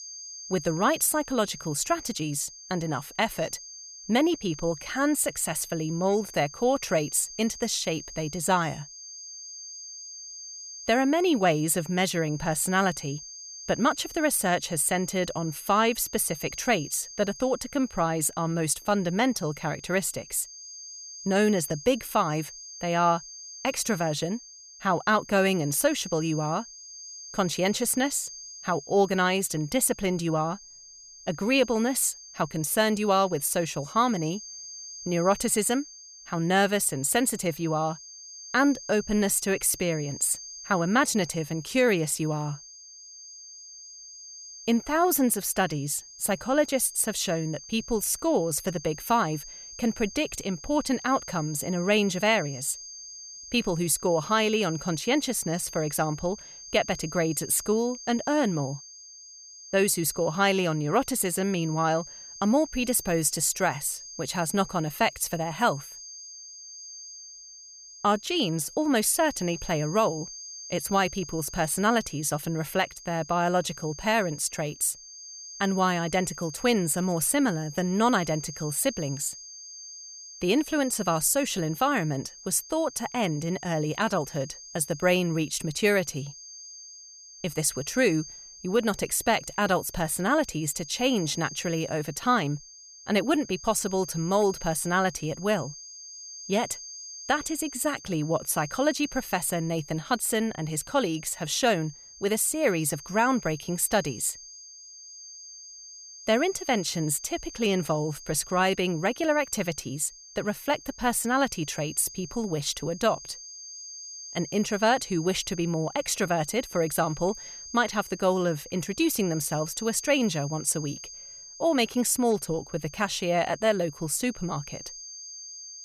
with the right psychological strategies and enough effort many people can successfully mold their core traits into the shape they desire there are many ways of measuring personality but much of the research has centered on five specific traits that are thought to comprise our most fundamental characteristics known as the big 5 they are extraversion how outgoing and sociable you are, conscientiousness, how organized and disciplined you are, agreeableness, how concerned you are with social harmony, neuroticism, how nervous and sensitive you are, and openness to experience, how imaginative and curious you are. In thousands of studies, psychologists have shown that people's scores for the Big Five can predict important outcomes in a range of areas. People who score highly on conscientiousness, for example, get better grades at school and earn more. Those who score highly on neuroticism, meanwhile, are more predisposed to stress, which has knock on effects for their health. Our genes almost certainly play a role. It's why people's personalities often reflect their biological parents' traits, and why identical twins are more similar than non identical siblings. The influence of our social environment was thought to end in early adulthood as the brain reached maturity. If this were true, you would not expect adults' personalities to change naturally over time, and it wouldn't be possible to mould personality at will. Yet, that is exactly what psychology professor Nathan Hudson and his colleagues have shown with a series of groundbreaking studies. Their interventions typically involve prescribing regular activities that reflect the personality traits people wish to adopt an introvert who wished to be more extroverted for example might have the goal of introducing themselves to a stranger once a week or making small talk with the cashier at their local supermarket